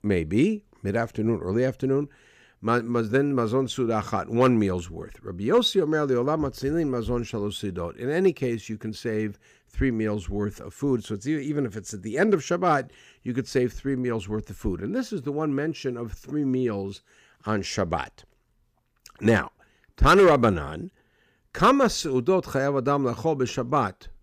maybe, mid afternoon, early afternoon, mazden mazon one meal's worth rabbi omer mazon in any case you can save three meals worth of food so it's even if it's at the end of shabbat you could save three meals worth of food and this is the one mention of three meals on shabbat now tanur Rabbanan shabbat